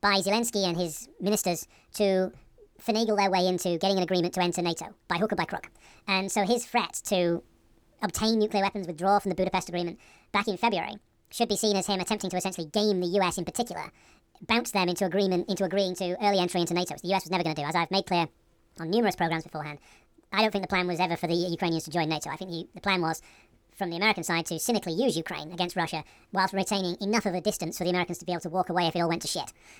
by Zelensky and his ministers to finagle their way into getting an agreement to enter NATO by hook or by crook. And so his threat to obtain nuclear weapons, withdraw from the Budapest Agreement back in February, should be seen as him attempting to essentially game the US in particular bounce them into agreement into agreeing to early entry into NATO, which the US was never going to do, as I've made clear on numerous programs beforehand. I don't think the plan was ever for the Ukrainians to join NATO. I think the, the plan was from the American side to cynically use Ukraine against Russia, whilst retaining enough of a distance for the Americans to be able to walk away if it all went to shit.